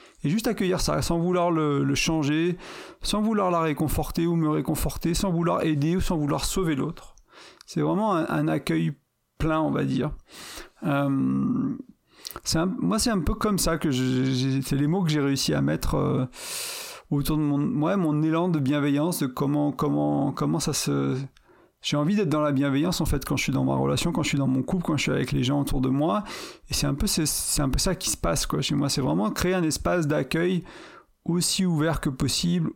Et juste accueillir ça sans vouloir le, le changer, sans vouloir la réconforter ou me réconforter, sans vouloir aider ou sans vouloir sauver l'autre. C'est vraiment un, un accueil plein, on va dire. Euh... C'est un, moi c'est un peu comme ça que je, j'ai c'est les mots que j'ai réussi à mettre euh, autour de moi ouais, mon élan de bienveillance de comment comment comment ça se j'ai envie d'être dans la bienveillance en fait quand je suis dans ma relation quand je suis dans mon couple quand je suis avec les gens autour de moi et c'est un peu c'est, c'est un peu ça qui se passe quoi chez moi c'est vraiment créer un espace d'accueil aussi ouvert que possible